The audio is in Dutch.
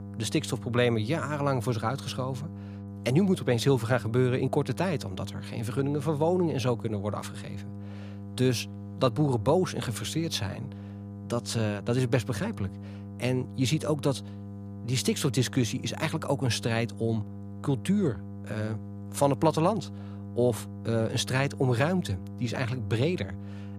de stikstofproblemen jarenlang voor zich uitgeschoven. En nu moet opeens heel veel gaan gebeuren in korte tijd... omdat er geen vergunningen voor woningen en zo kunnen worden afgegeven. Dus dat boeren boos en gefrustreerd zijn, dat, uh, dat is best begrijpelijk. En je ziet ook dat die stikstofdiscussie is eigenlijk ook een strijd om cultuur eh, van het platteland. Of eh, een strijd om ruimte. Die is eigenlijk breder.